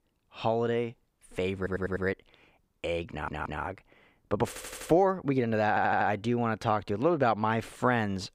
holiday favorite eggnog. But before we get into that, I do want to talk to you a little bit about my friends